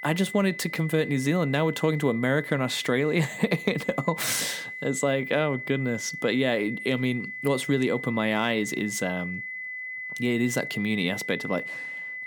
I just wanted to convert New Zealand. Now we're talking to America and Australia. you know, it's like oh goodness. But yeah, I mean, what's really opened my eyes is, um yeah, it is that community aspect of like